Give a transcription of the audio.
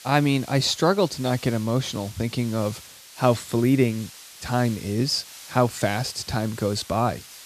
I mean, I struggle to not get emotional thinking of how fleeting time is, how fast time goes by.